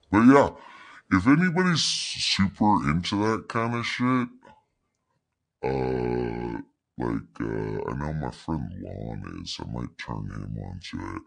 but yeah, if anybody's super into that kind of shit, uh, like uh, I know my friend Lon is, I might turn him onto it.